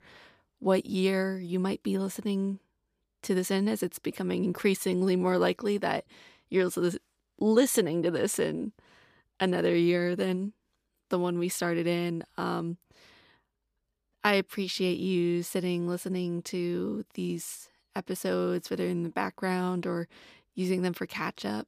what year you might be listening. To this end, as it's becoming increasingly more likely that you're lis- listening to this in another year than the one we started in. Um, I appreciate you sitting, listening to these episodes, whether in the background or using them for catch up